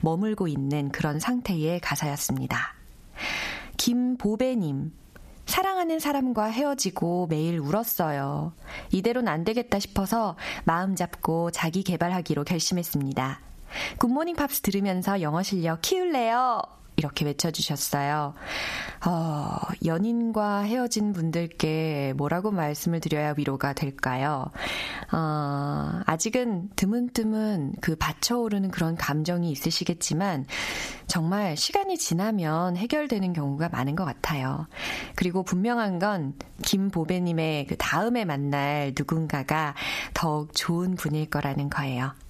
머물고 있는 그런 상태의 가사였습니다. 김보배님, 사랑하는 사람과 헤어지고 매일 울었어요. 이대로는 안 되겠다 싶어서 마음 잡고 자기 개발하기로 결심했습니다. 굿모닝 팝스 들으면서 영어 실력 키울래요! 이렇게 외쳐주셨어요. 어, 연인과 헤어진 분들께 뭐라고 말씀을 드려야 위로가 될까요? 아 어, 아직은 드문드문그 받쳐오르는 그런 감정이 있으시겠지만 정말 시간이 지나면 해결되는 경우가 많은 것 같아요. 그리고 분명한 건 김보배님의 그 다음에 만날 누군가가 더욱 좋은 분일 거라는 거예요.